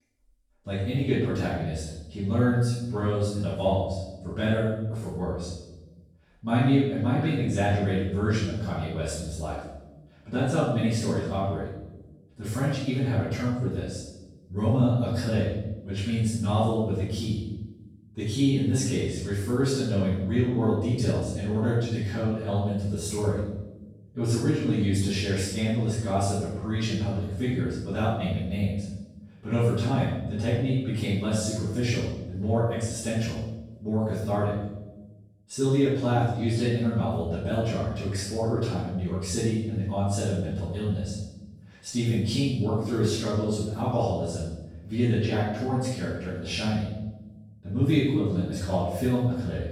Like any good protagonist, he learns, grows, and evolves, for better or for worse. Mind you, it might be an exaggerated version of Kanye West in his life, but that's how many stories operate. The French even have a term for this, Roma a clé, which means novel with a key. The key, in this case, refers to knowing real world details in order to decode elements of the story. It was originally used to share scandalous gossip of Parisian public figures without naming names. But over time, the technique became less superficial and more existential, more cathartic. Sylvia Plath used it in her novel, The Bell Jar, to explore her time in New York City and the onset of mental illness. Stephen King worked through his struggles with alcoholism via the Jack Torrance character in The Shining. The movie equivalent is called Film Acre